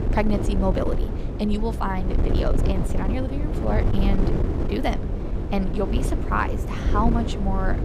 pregnancy mobility and you will find videos and sit on your living room floor and do them and you'll be surprised how much more